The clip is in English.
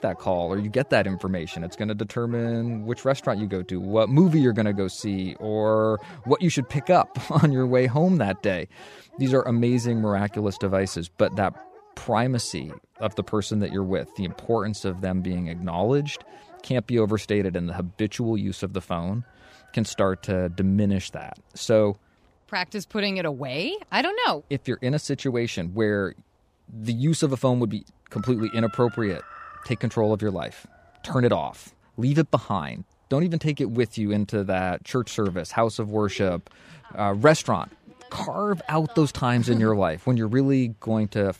that call or you get that information. It's going to determine which restaurant you go to, what movie you're going to go see, or what you should pick up on your way home that day. These are amazing, miraculous devices, but that primacy of the person that you're with, the importance of them being acknowledged, can't be overstated. And the habitual use of the phone can start to diminish that. So, practice putting it away? I don't know. If you're in a situation where the use of a phone would be completely inappropriate. Take control of your life. Turn it off. Leave it behind. Don't even take it with you into that church service, house of worship, uh, restaurant. Carve out those times in your life when you're really going to